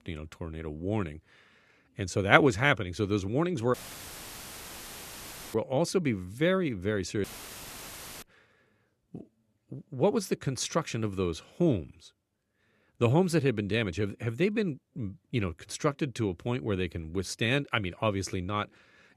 you know, tornado warning, and so that was happening. So those warnings were will also be very, very serious about w- what was the construction of those homes the homes that have been damaged have, have they been you know constructed to a point where they can withstand i mean obviously not